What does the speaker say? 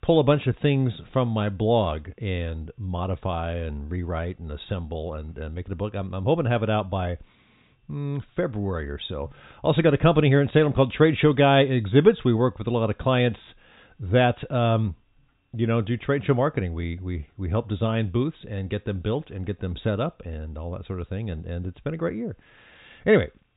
pull a bunch of things from my blog and modify and rewrite and assemble and, and make it a book. I'm, I'm hoping to have it out by february or so also got a company here in salem called trade show guy exhibits we work with a lot of clients that um you know do trade show marketing we we we help design booths and get them built and get them set up and all that sort of thing and and it's been a great year anyway